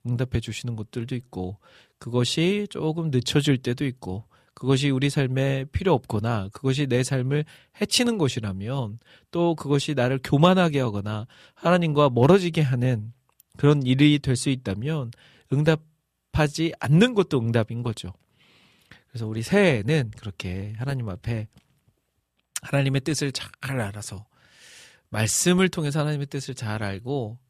응답해 주시는 것들도 있고 그것이 조금 늦춰질 때도 있고 그것이 우리 삶에 필요 없거나 그것이 내 삶을 해치는 것이라면 또 그것이 나를 교만하게 하거나 하나님과 멀어지게 하는 그런 일이 될수 있다면 응답하지 않는 것도 응답인 거죠 그래서 우리 새해는 그렇게 하나님 앞에 하나님의 뜻을 잘 알아서 말씀을 통해서 하나님의 뜻을 잘 알고